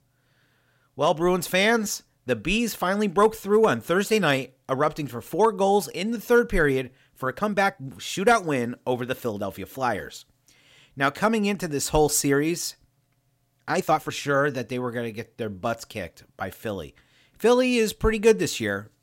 Well, Bruins fans, the bees finally broke through on Thursday night, erupting for four goals in the third period. For a comeback shootout win over the Philadelphia Flyers. Now, coming into this whole series, I thought for sure that they were going to get their butts kicked by Philly. Philly is pretty good this year.